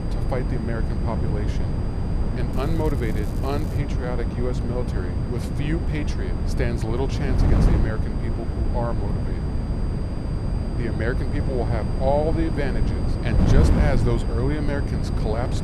to fight the American population, an unmotivated, unpatriotic U.S. military with few patriots stands little chance against the American people who are motivated. The American people will have all the advantages, and just as those early Americans